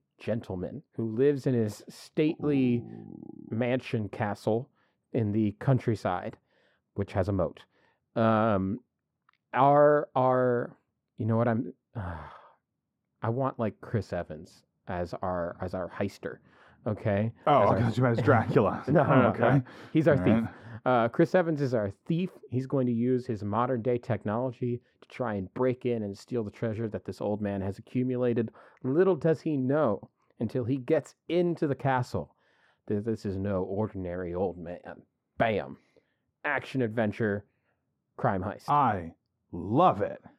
gentleman who lives in his stately Ooh. mansion castle in the countryside, which has a moat. Um Our our, you know what I'm. I want like Chris Evans as our as our heister, okay? Oh, because you th- meant it's Dracula. no, okay. No, I, he's our All thief. Right. Uh, Chris Evans is our thief. He's going to use his modern day technology to try and break in and steal the treasure that this old man has accumulated. Little does he know until he gets into the castle that this is no ordinary old man. Bam! Action adventure crime heist. I love it.